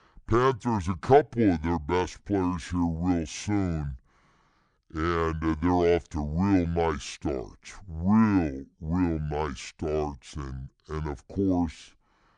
Panthers a couple of their best players here real soon and they're off to real nice starts. Real real nice starts and and of course,